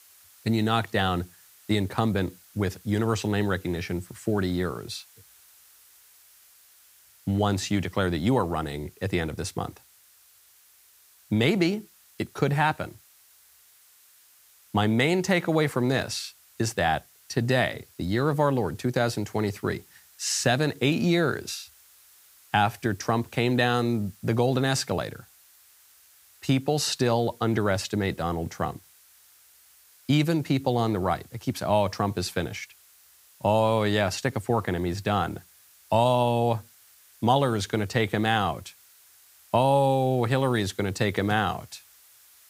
Can you knock down the incumbent with universal name recognition for 40 years? once you declare that you are running at the end of this month maybe it could happen my main takeaway from this is that today the year of our lord 2023 seven eight years after trump came down the golden escalator people still underestimate donald trump even people on the right that keeps oh trump is finished oh yeah stick a fork in him he's done oh Mueller is going to take him out. Oh, Hillary is going to take him out.